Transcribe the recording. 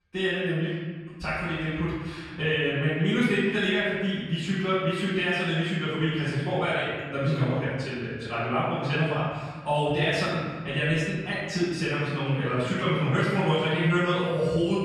det er det nemlig. Tak for dit input. Øh, men minus 19, der ligger jeg, fordi vi cykler. Vi cykler, det er sådan, at vi cykler forbi Christiansborg hver dag, når vi mm. skal over her til, til Radio Loud, hvor vi sender fra. Og det er sådan, at jeg næsten altid sender med sådan nogle, eller cykler med sådan nogle på, så jeg kan ikke høre noget overhovedet. Øh,